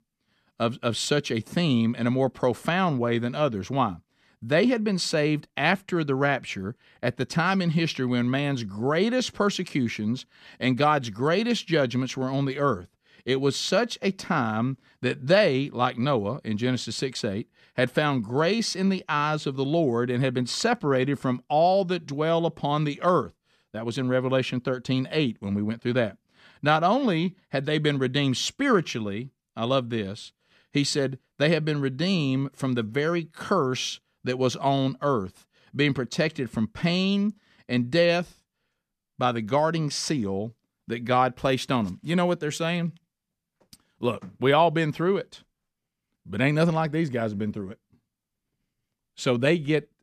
Of, of such a theme in a more profound way than others. Why? They had been saved after the rapture at the time in history when man's greatest persecutions and God's greatest judgments were on the earth. It was such a time that they, like Noah in Genesis 6 8, had found grace in the eyes of the Lord and had been separated from all that dwell upon the earth. That was in Revelation 13 8 when we went through that. Not only had they been redeemed spiritually, I love this he said they have been redeemed from the very curse that was on earth being protected from pain and death by the guarding seal that god placed on them you know what they're saying look we all been through it but ain't nothing like these guys have been through it so they get